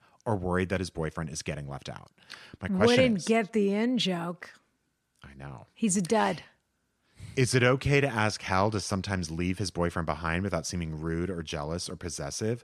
Or worried that his boyfriend is getting left out. My question: would didn't is, get the end joke. I know he's a dud. Is it okay to ask Hal to sometimes leave his boyfriend behind without seeming rude or jealous or possessive?